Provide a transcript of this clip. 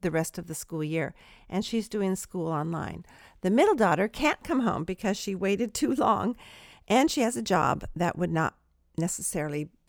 the rest of the school year and she's doing school online the middle daughter can't come home because she waited too long and she has a job that would not necessarily.